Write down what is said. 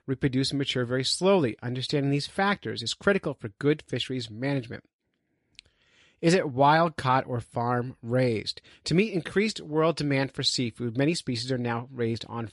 reproduce and mature very slowly. Understanding these factors is critical for good fisheries management. Is it wild caught or farm raised? To meet increased world demand for seafood, many species are now raised on